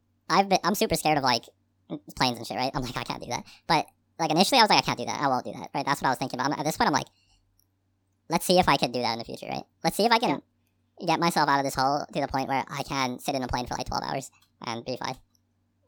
I've been, I'm super scared of like, Planes and shit, right? I'm like, I can't do that. But, like, initially, I was like, I can't do that. I won't do that, right? That's what I was thinking about. I'm, at this point, I'm like, let's see if I could do that in the future, right? Let's see if I can yeah. get myself out of this hole to the point where I can sit in a plane for like 12 hours and be fine